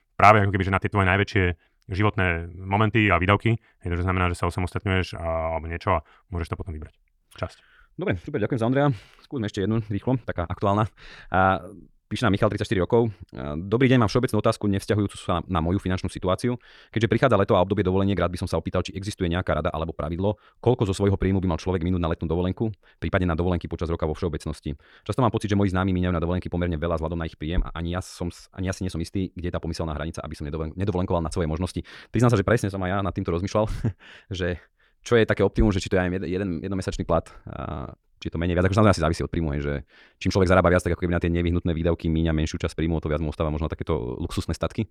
práve ako keby, že na tie tvoje najväčšie životné momenty a výdavky. To že znamená, že sa osamostatňuješ alebo niečo a môžeš to potom vybrať. Časť. Dobre, super, ďakujem za Ondreja. Skúsme ešte jednu rýchlo, taká aktuálna. A, píše nám Michal, 34 rokov. A, dobrý deň, mám všeobecnú otázku, nevzťahujúcu sa na, na moju finančnú situáciu. Keďže prichádza leto a obdobie dovoleniek, rád by som sa opýtal, či existuje nejaká rada alebo pravidlo, koľko zo svojho príjmu by mal človek minúť na letnú dovolenku, prípadne na dovolenky počas roka vo všeobecnosti. Často mám pocit, že moji známi míňajú na dovolenky pomerne veľa vzhľadom na ich príjem a ani ja, som, ani ja si nie som istý, kde je tá pomyselná hranica, aby som nedovo- nedovolenkoval na svoje možnosti. Priznám sa, že presne som aj ja nad týmto rozmýšľal, že čo je také optimum, že či to je aj jeden, jeden jednomesačný plat, a či je to menej viac, ako samozrejme asi závisí od príjmu, hej, že Čím človek zarába viac, tak ako keby na tie nevyhnutné výdavky míňa menšiu časť príjmu, o to viac mu ostáva možno na takéto luxusné statky.